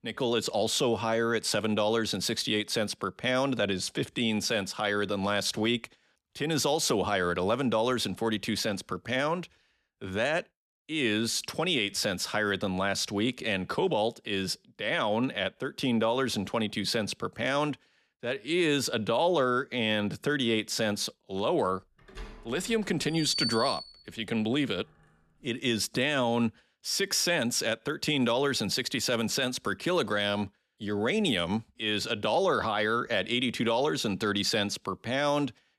Nickel is also higher at $7.68 per pound. That is 15 cents higher than last week. Tin is also higher at $11.42 per pound. That is is 28 cents higher than last week and cobalt is down at $13.22 per pound that is a dollar and 38 cents lower lithium continues to drop if you can believe it it is down 6 cents at $13.67 per kilogram uranium is a dollar higher at $82.30 per pound